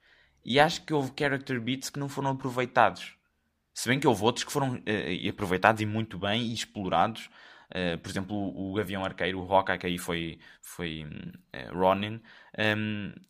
E acho que houve character beats que não foram aproveitados, se bem que houve outros que foram uh, aproveitados e muito bem e explorados. Uh, por exemplo, o avião arqueiro Rock, a que aí foi foi uh, Ronin, um,